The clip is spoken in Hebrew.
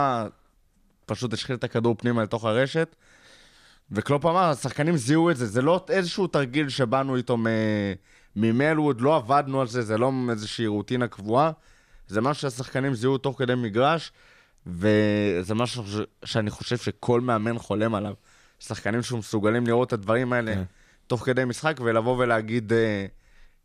פשוט השחיל את הכדור פנימה לתוך הרשת. וקלופ אמר, השחקנים זיהו את זה. זה לא איזשהו תרגיל שבאנו איתו ממלווד, לא עבדנו על זה, זה לא איזושהי רוטינה קבועה. זה משהו שהשחקנים זיהו תוך כדי מגרש, וזה משהו שאני חושב שכל מאמן חולם עליו. שחקנים שמסוגלים לראות את הדברים האלה תוך כדי משחק, ולבוא ולהגיד,